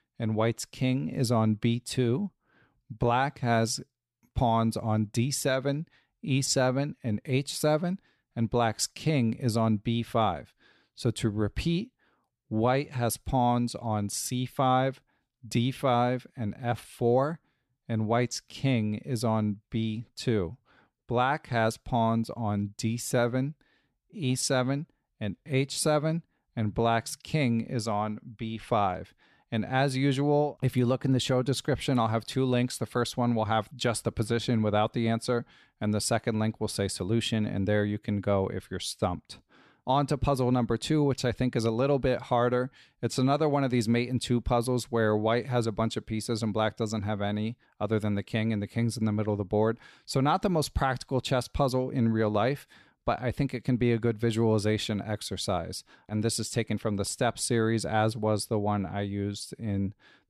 and White's king is on b2. Black has pawns on d7, e7, and h7, and black's king is on b5. So to repeat, white has pawns on c5, d5, and f4, and white's king is on b2. Black has pawns on d7, e7, and h7, and black's king is on b5. And as usual, if you look in the show description, I'll have two links. The first one will have just the position without the answer, and the second link will say solution. And there you can go if you're stumped. On to puzzle number two, which I think is a little bit harder. It's another one of these mate and two puzzles where white has a bunch of pieces and black doesn't have any other than the king, and the king's in the middle of the board. So, not the most practical chess puzzle in real life. But I think it can be a good visualization exercise. And this is taken from the step series, as was the one I used in